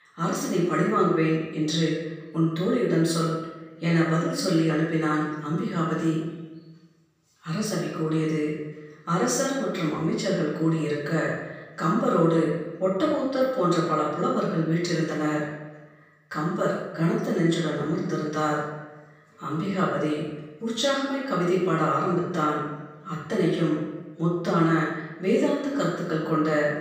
அரசனை பழிவாங்குவேன் என்று உன் தோழியிடம் சொல் என பதில் சொல்லி அனுப்பினான் அம்பிகாபதி அரசவி கூடியது அரசர் மற்றும் அமைச்சர்கள் கூடியிருக்க கம்பரோடு ஒட்டகூத்தர் போன்ற பல புலவர்கள் வீற்றிருந்தனர் கம்பர் கனத்த நெஞ்சுடன் அமர்ந்திருந்தார் அம்பிகாபதி உற்சாகமாய் கவிதை பாட ஆரம்பித்தான் அத்தனையும் முத்தான வேதாந்த கருத்துக்கள்